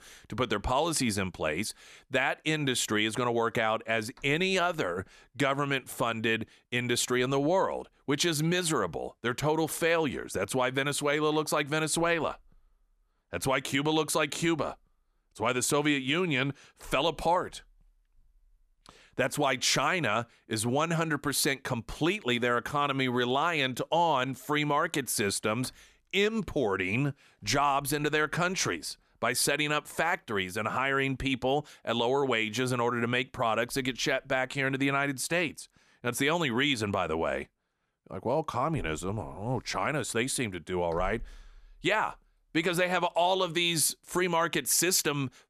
to put their policies in place, that industry is going to work out as any other government funded industry in the world, which is miserable. They're total failures. That's why Venezuela looks like Venezuela. That's why Cuba looks like Cuba. That's why the Soviet Union fell apart. That's why China is 100% completely their economy reliant on free market systems importing jobs into their countries by setting up factories and hiring people at lower wages in order to make products that get shipped back here into the United States. That's the only reason, by the way. Like, well, communism, oh, China, they seem to do all right. Yeah, because they have all of these free market system